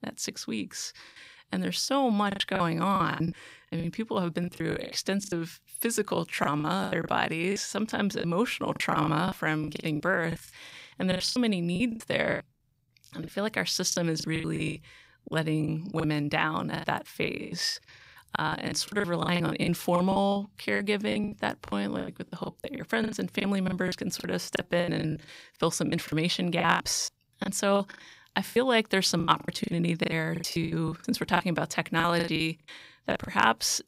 at six weeks and there's so much going on. I mean, people have been through extensive physical trauma, of their bodies, sometimes emotional trauma from giving birth. And there's so many needs there. And I feel like our system is really letting women down at that phase uh, and sort of relying on informal caregiving at that point, like with the hope that your friends and family members can sort of step in and fill some information gaps. And so, i feel like there's some opportunity there to since we're talking about technology that perhaps